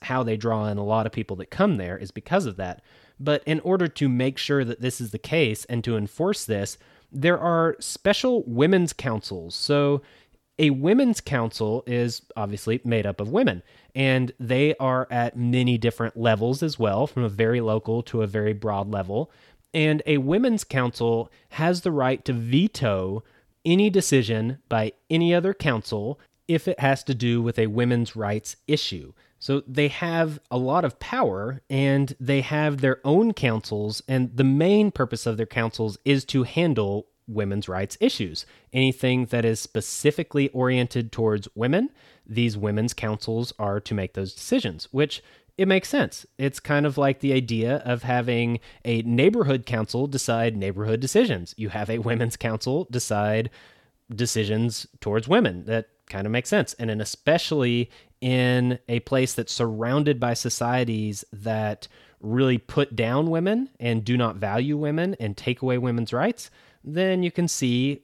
how they draw in a lot of people that come there, is because of that. But in order to make sure that this is the case and to enforce this, there are special women's councils. So, a women's council is obviously made up of women, and they are at many different levels as well, from a very local to a very broad level. And a women's council has the right to veto. Any decision by any other council if it has to do with a women's rights issue. So they have a lot of power and they have their own councils, and the main purpose of their councils is to handle women's rights issues. Anything that is specifically oriented towards women, these women's councils are to make those decisions, which it makes sense it's kind of like the idea of having a neighborhood council decide neighborhood decisions you have a women's council decide decisions towards women that kind of makes sense and then especially in a place that's surrounded by societies that really put down women and do not value women and take away women's rights then you can see